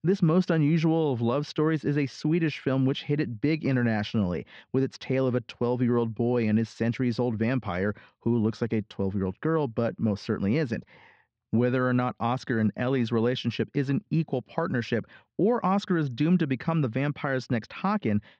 This Most Unusual of Love Stories is a Swedish film which hit it big internationally with its tale of a 12-year-old boy and his centuries-old vampire who looks like a 12-year-old girl but most certainly isn't. Whether or not Oscar and Ellie's relationship is an equal partnership or Oscar is doomed to become the vampire's next hawkin,